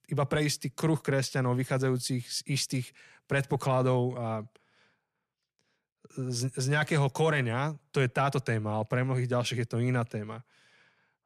Iba pre istý kruh kresťanov, vychádzajúcich z istých predpokladov. A z, nejakého koreňa, to je táto téma, ale pre mnohých ďalších je to iná téma.